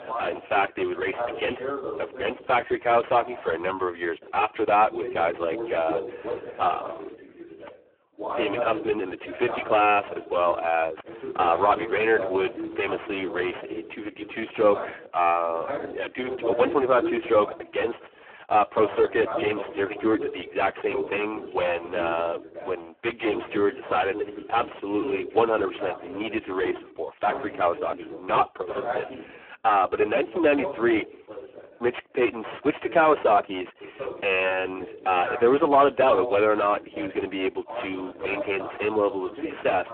Uh, in fact, they would race against against factory Kawasaki for a number of years after that, with guys like. Uh, um, Damon Huffman in the 250 class, as well as uh, Robbie Raynard, would famously race a 252 stroke uh, or yeah, a 125 two-stroke against uh, Pro Circuit. James Stewart did the exact same thing when uh, when Big James Stewart decided that he absolutely 100% needed to race for Factory Kawasaki, not Pro Circuit. Uh, but in 1993, Mitch Payton switched to Kawasaki's. And uh, there was a lot of doubt of whether or not he was going to be able to maintain the same level of success